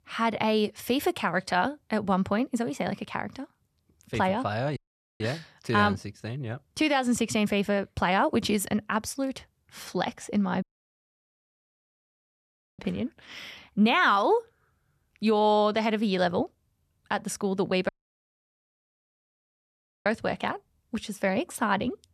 had a FIFA character at one point. Is that what you say, like a character? FIFA player. player, yeah. 2016, um, yeah. 2016 FIFA player, which is an absolute flex, in my opinion. Now you're the head of a year level at the school that we both work at, which is very exciting.